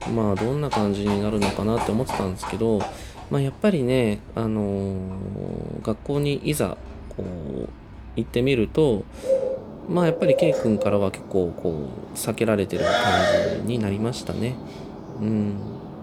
まあどんな感じになるのかなって思ってたんですけど、まあやっぱりね、あの、学校にいざ、行ってみるとまあやっぱり K 君からは結構こう避けられてる感じになりましたねうん